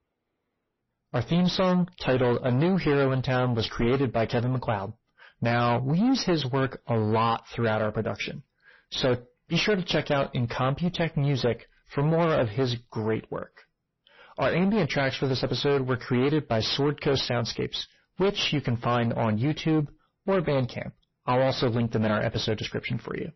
Our theme song, titled A New Hero in Town, was created by Kevin McCloud. Now, we use his work a lot throughout our production, so be sure to check out Encomputech Music for more of his great work our ambient tracks for this episode were created by sword coast soundscapes which you can find on youtube or bandcamp i'll also link them in our episode description for you